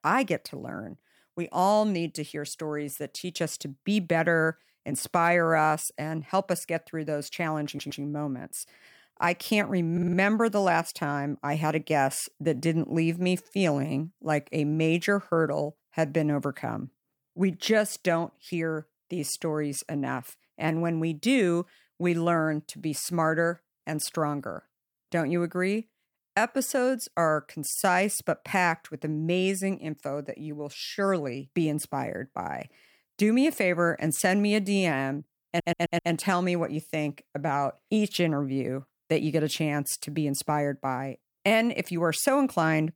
I get to learn. We all need to hear stories that teach us to be better, inspire us, and help us get through those challenging moments. I can't remember the last time I had a guest that didn't leave me feeling like a major hurdle had been overcome. We just don't hear these stories enough. And when we do, we learn to be smarter and stronger. Don't you agree? Episodes are concise, but packed with amazing info that you will surely be inspired by. Do me a favor and send me a DM and tell me what you think about each interview that you get a chance to be inspired by. And if you are so inclined,